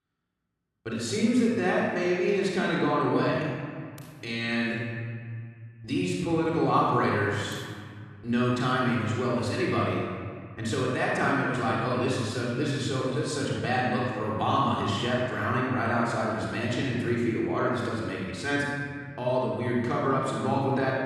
But it seems that that maybe has kind of gone away. And these political operators. No timing as well as anybody. And so at that time, it was like, oh, this is, such, this, is so, this is such a bad look for Obama, his chef drowning right outside of his mansion in three feet of water. This doesn't make any sense. All the weird cover ups involved with that.